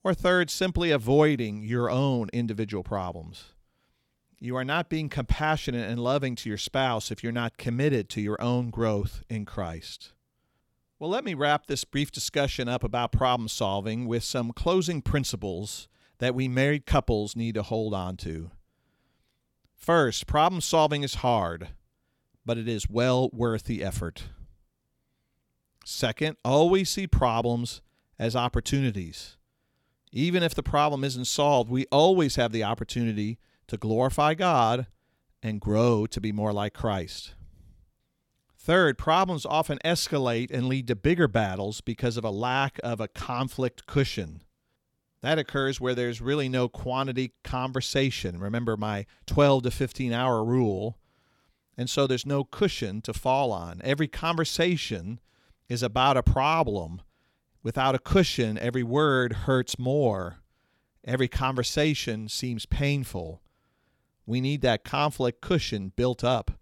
Or, third, simply avoiding your own individual problems. You are not being compassionate and loving to your spouse if you're not committed to your own growth in Christ. Well, let me wrap this brief discussion up about problem solving with some closing principles that we married couples need to hold on to. First, problem solving is hard, but it is well worth the effort. Second, always see problems as opportunities. Even if the problem isn't solved, we always have the opportunity to glorify God and grow to be more like Christ. Third, problems often escalate and lead to bigger battles because of a lack of a conflict cushion. That occurs where there's really no quantity conversation. Remember my 12 to 15 hour rule. And so there's no cushion to fall on. Every conversation is about a problem. Without a cushion, every word hurts more. Every conversation seems painful. We need that conflict cushion built up.